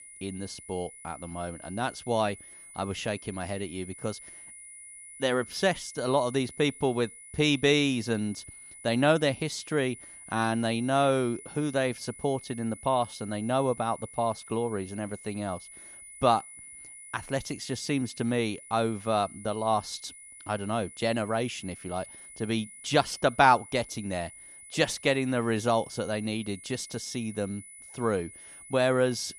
in the sport at the moment and that's why i was shaking my head at you because they're obsessed a lot of these people with pbs and they know their history and they know who they've supported in the past and they know about the past glories and everything else but Athletics just seems to me over the last, I don't know, generation, if you like, to be just about getting there, just getting the results that they needed just to see them through. Whereas